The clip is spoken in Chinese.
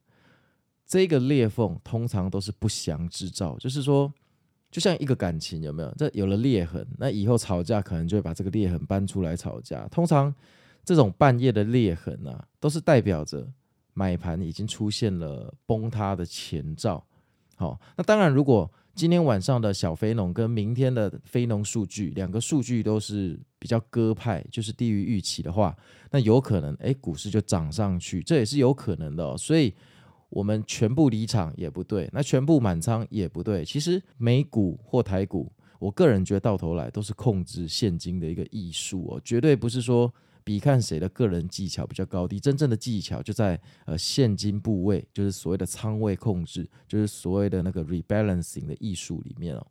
，这个裂缝通常都是不祥之兆。就是说，就像一个感情有没有？这有了裂痕，那以后吵架可能就会把这个裂痕搬出来吵架。通常这种半夜的裂痕啊，都是代表着买盘已经出现了崩塌的前兆。好、哦，那当然如果。今天晚上的小非农跟明天的非农数据，两个数据都是比较鸽派，就是低于预期的话，那有可能哎股市就涨上去，这也是有可能的。所以我们全部离场也不对，那全部满仓也不对。其实美股或台股，我个人觉得到头来都是控制现金的一个艺术哦，绝对不是说。比看谁的个人技巧比较高低，真正的技巧就在呃现金部位，就是所谓的仓位控制，就是所谓的那个 r e b a l a n c i n g 的艺术里面哦